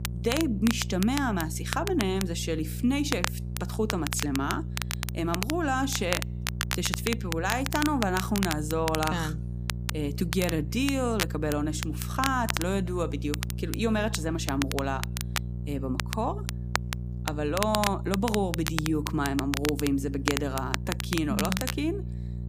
משתמע מהשיחה ביניהם זה שלפני שהתפתחו את המצלמה, הם אמרו לה שתשתפי פעולה איתנו ואנחנו נעזור כן. לך. כן. to get a deal, לקבל עונש מופחת, לא ידוע בדיוק. כאילו, היא אומרת שזה מה שאמרו לה. במקור, אבל לא, לא ברור בדיוק מה הם אמרו ואם זה בגדר התקין או mm-hmm. לא תקין.